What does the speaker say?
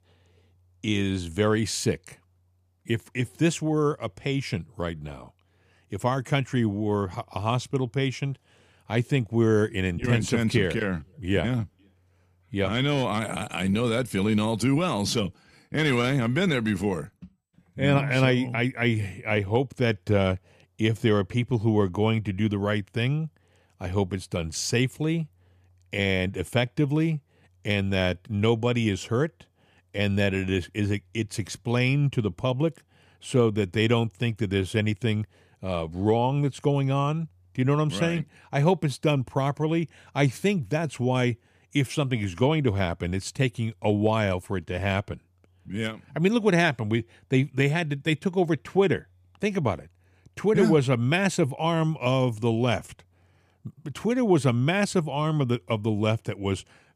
is very sick. If if this were a patient right now, if our country were a hospital patient, I think we're in intensive, intensive care. care. Yeah, yeah. yeah. Yep. I know. I I know that feeling all too well. So. Anyway, I've been there before. And, know, so. and I, I, I, I hope that uh, if there are people who are going to do the right thing, I hope it's done safely and effectively, and that nobody is hurt, and that it is, is, it's explained to the public so that they don't think that there's anything uh, wrong that's going on. Do you know what I'm right. saying? I hope it's done properly. I think that's why, if something is going to happen, it's taking a while for it to happen. Yeah, I mean, look what happened. We they, they had to they took over Twitter. Think about it. Twitter yeah. was a massive arm of the left. Twitter was a massive arm of the of the left that was